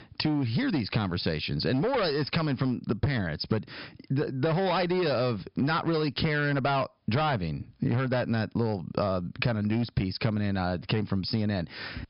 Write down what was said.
To hear these conversations and more is coming from the parents, but the, the whole idea of not really caring about driving. You heard that in that little uh, kind of news piece coming in, uh, it came from CNN.